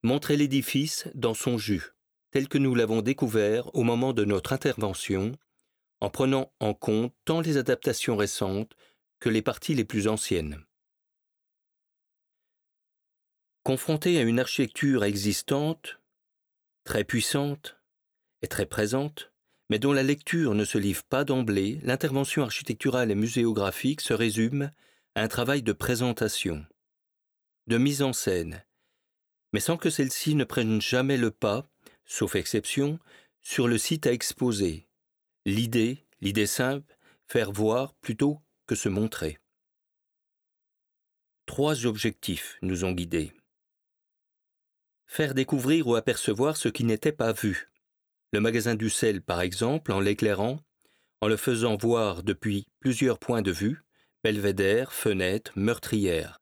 montrer l'édifice dans son jus, tel que nous l'avons découvert au moment de notre intervention, en prenant en compte tant les adaptations récentes que les parties les plus anciennes. Confronté à une architecture existante, très puissante et très présente, mais dont la lecture ne se livre pas d'emblée, l'intervention architecturale et muséographique se résume à un travail de présentation. De mise en scène, mais sans que celle-ci ne prenne jamais le pas, sauf exception, sur le site à exposer. L'idée, l'idée simple, faire voir plutôt que se montrer. Trois objectifs nous ont guidés. Faire découvrir ou apercevoir ce qui n'était pas vu. Le magasin du sel, par exemple, en l'éclairant, en le faisant voir depuis plusieurs points de vue, belvédère, fenêtre, meurtrière